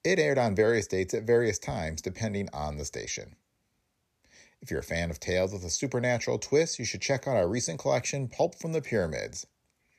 It aired on various dates at various times depending on the station. If you're a fan of tales with a supernatural twist, you should check out our recent collection, Pulp from the Pyramids,